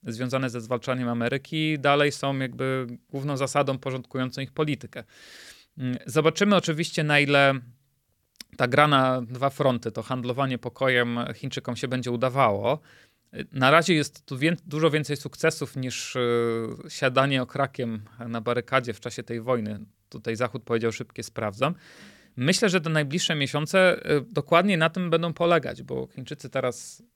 związane ze zwalczaniem Ameryki, dalej są jakby główną zasadą porządkującą ich politykę. Zobaczymy oczywiście, na ile ta gra na dwa fronty, to handlowanie pokojem, Chińczykom się będzie udawało. Na razie jest tu wie- dużo więcej sukcesów niż yy, siadanie o krakiem na barykadzie w czasie tej wojny. Tutaj Zachód powiedział szybkie sprawdzam. Myślę, że te najbliższe miesiące y, dokładnie na tym będą polegać, bo Chińczycy teraz